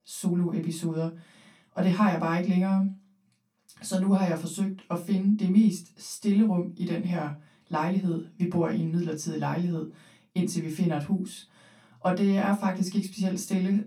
solo-episoder. Og det har jeg bare ikke længere. Så nu har jeg forsøgt at finde det mest stille rum i den her lejlighed. Vi bor i en midlertidig lejlighed, indtil vi finder et hus. Og det er faktisk ikke specielt stille,